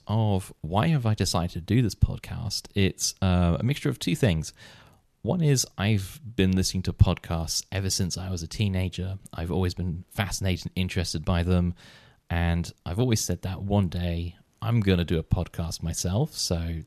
of why have I decided to do this podcast, it's uh, a mixture of two things. One is I've been listening to podcasts ever since I was a teenager, I've always been fascinated and interested by them. And I've always said that one day I'm going to do a podcast myself. So